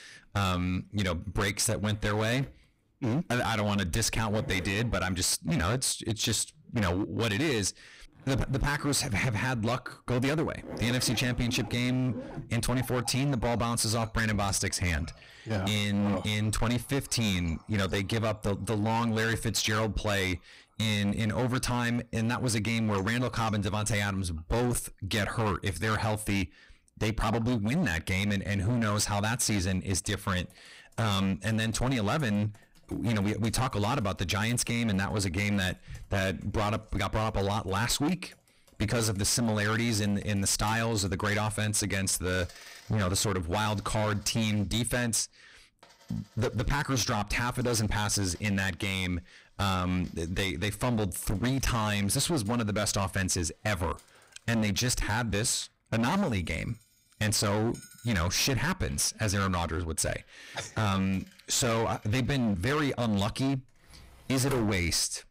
um, you know, breaks that went their way. Mm-hmm. I, I don't want to discount what they did, but I'm just, you know, it's it's just, you know, what it is. The, the Packers have, have had luck go the other way. The NFC Championship game in 2014, the ball bounces off Brandon Bostick's hand. Yeah. In oh. in 2015, you know, they give up the the long Larry Fitzgerald play in in overtime. And that was a game where Randall Cobb and Devontae Adams both get hurt if they're healthy. They probably win that game, and, and who knows how that season is different. Um, and then 2011, you know, we, we talk a lot about the Giants game, and that was a game that that brought up got brought up a lot last week because of the similarities in in the styles of the great offense against the you know the sort of wild card team defense. The the Packers dropped half a dozen passes in that game. Um, they they fumbled three times. This was one of the best offenses ever, and they just had this anomaly game. And so you know, shit happens, as Aaron Rodgers would say. Um, so they've been very unlucky. Is it a waste?